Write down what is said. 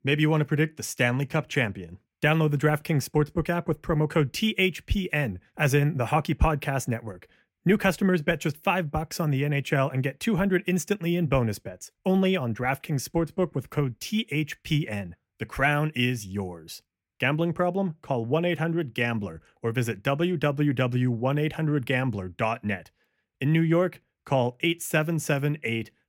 maybe you want to predict the Stanley Cup champion. Download the DraftKings Sportsbook app with promo code THPN, as in the Hockey Podcast Network. New customers bet just five bucks on the NHL and get 200 instantly in bonus bets, only on DraftKings Sportsbook with code THPN. The crown is yours. Gambling problem? Call 1-800-GAMBLER or visit www.1800gambler.net. In New York, call